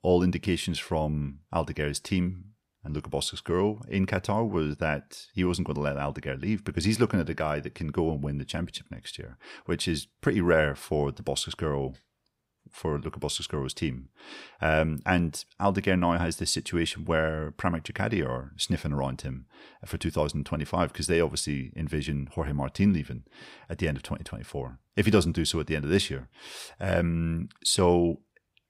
all indications from aldeguer's team, and Luca Bosco's girl in Qatar was that he wasn't going to let Aldeguer leave because he's looking at a guy that can go and win the championship next year, which is pretty rare for the Bosco's girl, for Luca Bosco's girl's team. Um, and Aldeguer now has this situation where Pramac Djukadi are sniffing around him for 2025 because they obviously envision Jorge Martin leaving at the end of 2024 if he doesn't do so at the end of this year. Um, so.